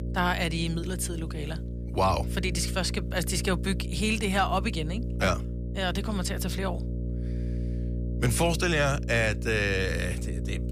der er de i midlertidige lokaler. Wow. Fordi de skal, først skal, altså de skal jo bygge hele det her op igen, ikke? Ja. Ja, og det kommer til at tage flere år. Men forestil jer, at... Øh, det, det,